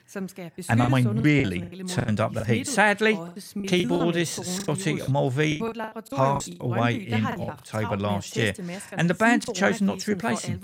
and I mean really turned up the heat. Sadly, keyboardist Scotty Mulvey passed away in October last year, and the band have chosen not to replace him.